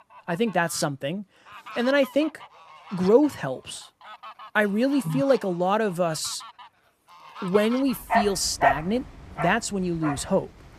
I think that's something and then i think growth helps i really feel like a lot of us when we feel stagnant that's when you lose hope